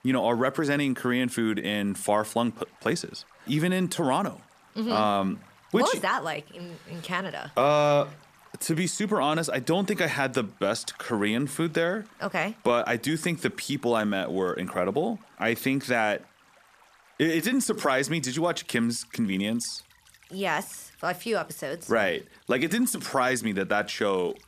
you know are representing Korean food in far-flung p- places, even in Toronto. Mm-hmm. Um, which, what was that like in, in Canada? Uh, to be super honest, I don't think I had the best Korean food there. Okay, but I do think the people I met were incredible. I think that it, it didn't surprise me. Did you watch Kim's Convenience? Yes, a few episodes. Right. Like it didn't surprise me that that show